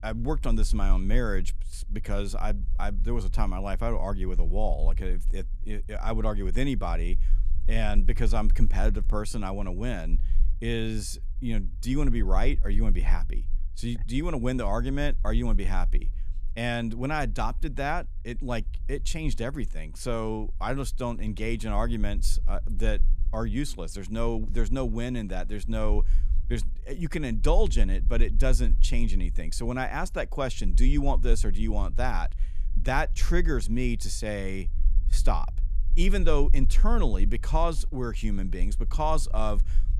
I worked on this in my own marriage because I, I there was a time in my life I would argue with a wall, like if, if, if I would argue with anybody, and because I'm a competitive person, I want to win. Is you know, do you want to be right, or you want to be happy? So you, do you want to win the argument, or you want to be happy? And when I adopted that, it like it changed everything. So I just don't engage in arguments uh, that are useless. There's no there's no win in that. There's no. There's, you can indulge in it, but it doesn't change anything. So, when I ask that question, do you want this or do you want that? That triggers me to say, stop. Even though internally, because we're human beings, because of